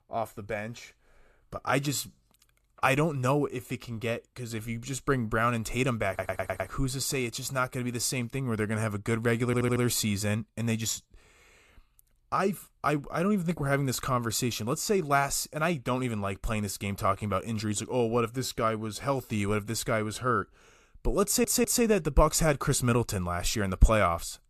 off the bench, but I just i don't know if it can get because if you just bring brown and tatum back who's to say it's just not going to be the same thing where they're going to have a good regular season and they just I've, i i don't even think we're having this conversation let's say last and i don't even like playing this game talking about injuries like oh what if this guy was healthy what if this guy was hurt but let's say that the bucks had chris middleton last year in the playoffs